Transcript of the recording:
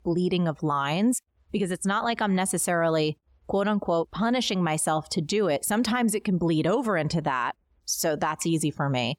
bleeding of lines because it's not like I'm necessarily, quote unquote, punishing myself to do it. Sometimes it can bleed over into that. So that's easy for me.